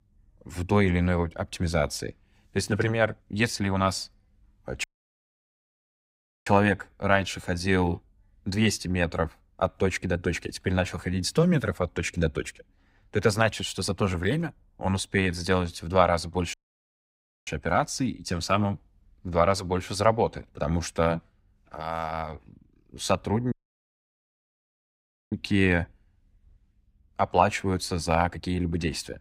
в той или иной оптимизации. То есть, например, если у нас человек раньше ходил 200 метров от точки до точки, а теперь начал ходить 100 метров от точки до точки, то это значит, что за то же время он успеет сделать в два раза больше операций и тем самым в два раза больше заработает. Потому что а, сотрудники оплачиваются за какие-либо действия